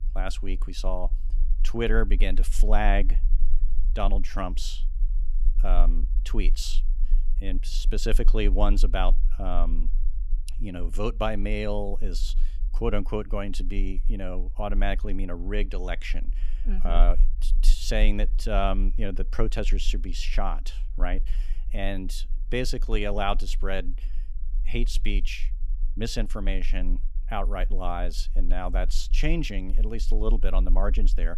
last week we saw Twitter began to flag Donald Trump's um, tweets and specifically ones about um, you know vote by mail is. Quote unquote, going to be, you know, automatically mean a rigged election, mm-hmm. uh, t- saying that, um, you know, the protesters should be shot, right? And basically allowed to spread hate speech, misinformation, outright lies. And now that's changing at least a little bit on the margins there.